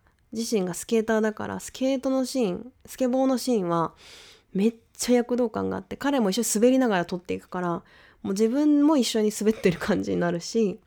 自身がスケーターだから、スケートのシーン、スケボーのシーンは、めっちゃ躍動感があって、彼も一緒に滑りながら撮っていくから、もう自分も一緒に滑ってる感じになるし